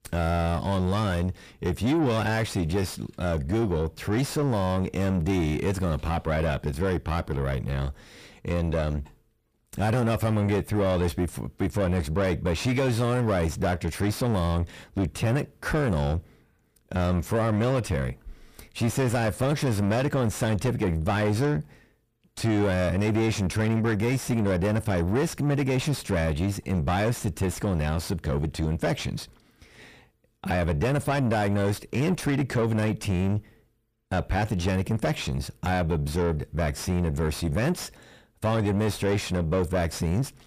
uh, online. If you will actually just uh, Google Teresa Long, MD, it's going to pop right up. It's very popular right now. And- um, I don't know if I'm going to get through all this before the next break, but she goes on and writes Dr. Teresa Long, Lieutenant Colonel um, for our military. She says, I have functioned as a medical and scientific advisor to uh, an aviation training brigade seeking to identify risk mitigation strategies in biostatistical analysis of COVID 2 infections. I have identified and diagnosed and treated COVID 19 uh, pathogenic infections. I have observed vaccine adverse events following the administration of both vaccines